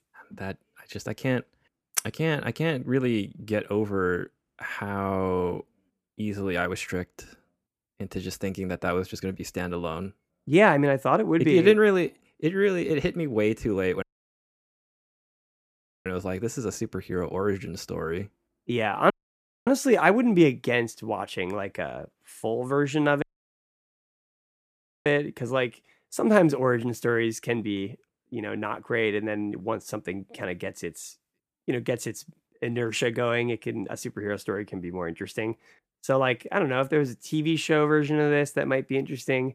that i just i can't i can't i can't really get over how easily i was tricked into just thinking that that was just going to be standalone yeah i mean i thought it would it, be it didn't really it really it hit me way too late when it was like this is a superhero origin story yeah honestly i wouldn't be against watching like a full version of it because like sometimes origin stories can be you know not great and then once something kind of gets its you know, gets its inertia going. It can a superhero story can be more interesting. So, like, I don't know if there was a TV show version of this that might be interesting.